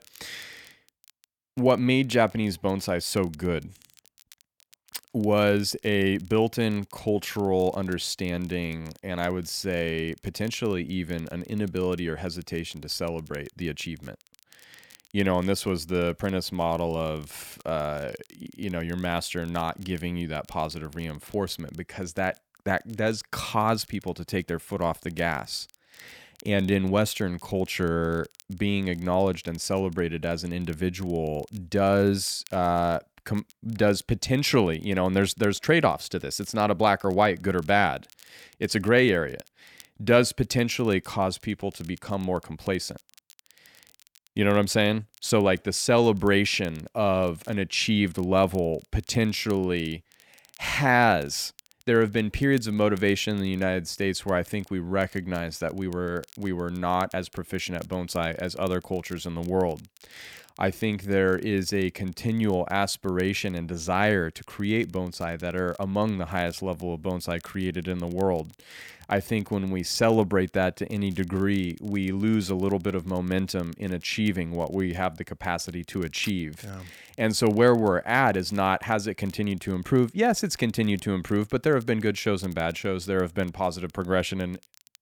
what made Japanese bonesai so good was a built-in cultural understanding and I would say potentially even an inability or hesitation to celebrate the achievement. You know, and this was the apprentice model of uh you know your master not giving you that positive reinforcement because that that does cause people to take their foot off the gas. And in western culture being acknowledged and celebrated as an individual does uh does potentially, you know, and there's there's trade offs to this. It's not a black or white, good or bad. It's a gray area. Does potentially cause people to become more complacent? You know what I'm saying? So like the celebration of an achieved level potentially has. There have been periods of motivation in the United States where I think we recognize that we were we were not as proficient at bonsai as other cultures in the world. I think there is a continual aspiration and desire to create bonsai that are among the highest level of bonsai created in the world. I think when we celebrate that to any degree, we lose a little bit of momentum in achieving what we have the capacity to achieve. Yeah. And so where we're at is not has it continued to improve? Yes, it's continued to improve, but there have been good shows and bad shows, there have been positive progression and